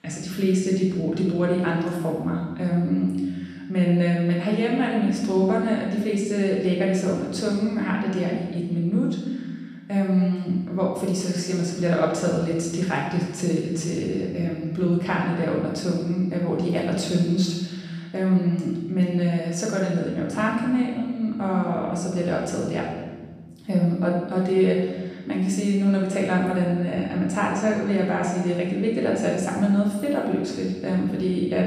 altså de fleste de bruger, de bruger de andre former. Øhm, men, øh, men herhjemme er det mest dråberne, og de fleste lægger det så under tungen og har det der i et minut. Øh, hvor, fordi så siger man, så bliver der optaget lidt direkte til, til øh, blodkarne der under tungen, øh, hvor de er aller øh, Men øh, så går det ned i mavetarmkanalen, og, og så bliver det optaget der. Øh, og, og det... Man kan sige, nu når vi taler om, hvordan øh, at man tager det, så vil jeg bare sige, at det er rigtig vigtigt at tage det sammen med noget fedtopløseligt. Øh, fordi